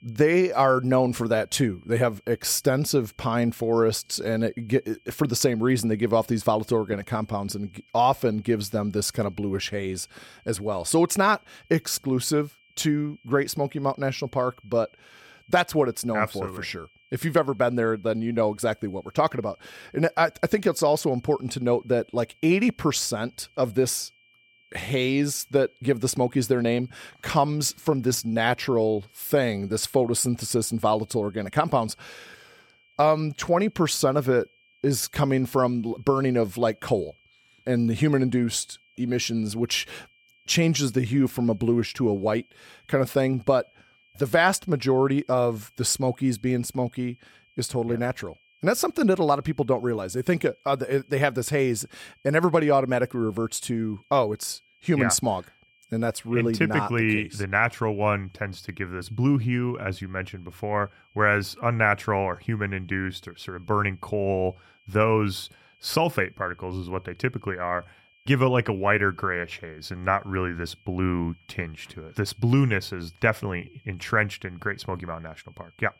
they are known for that too. They have extensive pine forests and it, for the same reason, they give off these volatile organic compounds and often gives them this kind of bluish haze as well so it 's not exclusive to Great Smoky mountain National Park, but that's what it's known Absolutely. for, for sure. If you've ever been there, then you know exactly what we're talking about. And I, I think it's also important to note that like eighty percent of this haze that give the Smokies their name comes from this natural thing, this photosynthesis and volatile organic compounds. Twenty um, percent of it is coming from burning of like coal, and the human induced emissions, which changes the hue from a bluish to a white kind of thing, but. The vast majority of the smokies being smoky is totally yeah. natural, and that's something that a lot of people don't realize. They think uh, they have this haze, and everybody automatically reverts to, "Oh, it's human yeah. smog," and that's really and typically not the, case. the natural one tends to give this blue hue, as you mentioned before. Whereas unnatural or human induced or sort of burning coal, those sulfate particles is what they typically are. Give it like a whiter, grayish haze, and not really this blue tinge to it. This blueness is definitely entrenched in Great Smoky Mountain National Park. Yeah,